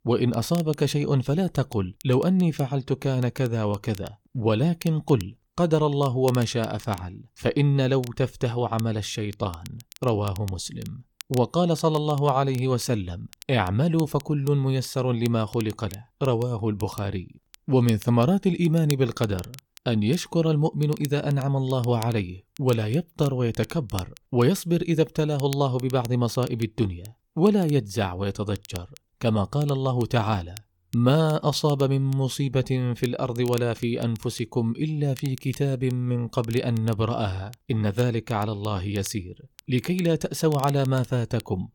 وان اصابك شيء فلا تقل: لو اني فعلت كان كذا وكذا، ولكن قل قدر الله وما شاء فعل، فان لو تفتح عمل الشيطان، رواه مسلم. وقال صلى الله عليه وسلم اعملوا فكل ميسر لما خلق له رواه البخاري ومن ثمرات الايمان بالقدر ان يشكر المؤمن اذا انعم الله عليه ولا يبطر ويتكبر ويصبر اذا ابتلاه الله ببعض مصائب الدنيا ولا يجزع ويتضجر كما قال الله تعالى ما اصاب من مصيبه في الارض ولا في انفسكم الا في كتاب من قبل ان نبراها ان ذلك على الله يسير لكي لا تأسوا على ما فاتكم،